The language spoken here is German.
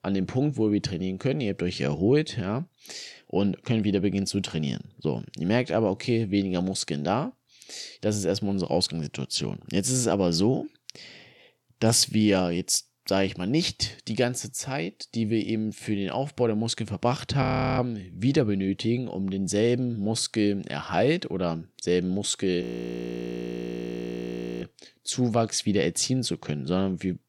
an dem Punkt, wo ihr trainieren könnt, ihr habt euch erholt, ja, und könnt wieder beginnen zu trainieren. So, ihr merkt aber okay, weniger Muskeln da. Das ist erstmal unsere Ausgangssituation. Jetzt ist es aber so, dass wir jetzt, sage ich mal, nicht die ganze Zeit, die wir eben für den Aufbau der Muskeln verbracht haben, wieder benötigen, um denselben Muskelerhalt oder selben Muskelzuwachs wieder erziehen zu können, sondern wir